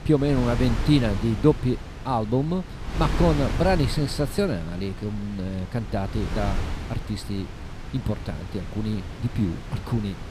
più o meno una ventina di doppi album, ma con brani sensazionali che, um, eh, cantati da artisti Importanti, alcuni di più, alcuni